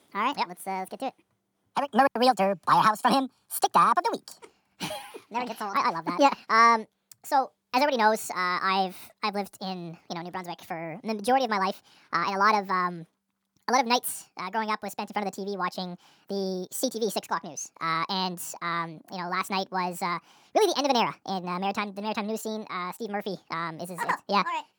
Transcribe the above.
All right. Yeah. Let's uh, let's get to it. Eric Murray, Realtor, buyer house from him. Stick tap of the week. Never gets so old. I, I love that. yeah. Um, so. As everybody knows, uh, I've I've lived in you know New Brunswick for the majority of my life, uh, and a lot of um, a lot of nights uh, growing up was spent in front of the TV watching the CTV six o'clock news. Uh, and um, you know, last night was uh, really the end of an era in uh, maritime the maritime news scene. Uh, Steve Murphy um, is his oh, yeah. All